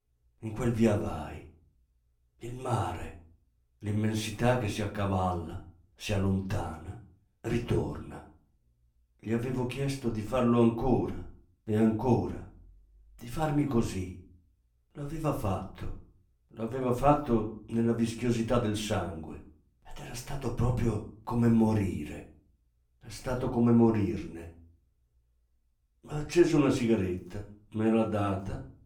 in quel viavai. Il mare, l'immensità che si accavalla, si allontana, ritorna. Gli avevo chiesto di farlo ancora e ancora, di farmi così. L'aveva fatto. L'aveva fatto nella vischiosità del sangue. Ed era stato proprio come morire. È stato come morirne. Ha acceso una sigaretta, me l'ha data